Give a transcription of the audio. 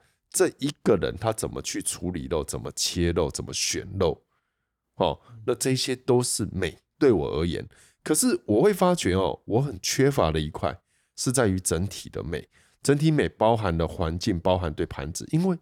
这一个人他怎么去处理肉，怎么切肉，怎么选肉，哦，那这些都是美。对我而言，可是我会发觉哦、喔，我很缺乏的一块是在于整体的美。整体美包含的环境，包含对盘子，因为